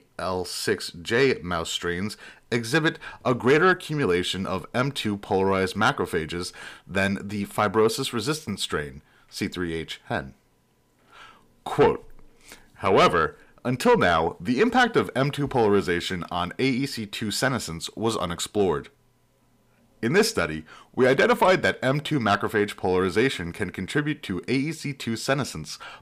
mouse strains exhibit a greater accumulation of M2 polarized macrophages than the fibrosis resistant strain, C3HHen. Quote, However, until now, the impact of M2 polarization on AEC2 senescence was unexplored. In this study, we identified that M2 macrophage polarization can contribute to AEC2 senescence,